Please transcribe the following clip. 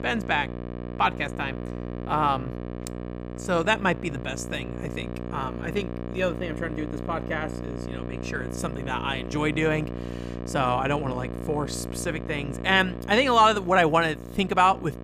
Ben's back. Podcast time. Um so that might be the best thing, I think. Um, I think the other thing I'm trying to do with this podcast is, you know, make sure it's something that I enjoy doing. So I don't want to like force specific things. And I think a lot of the, what I want to think about with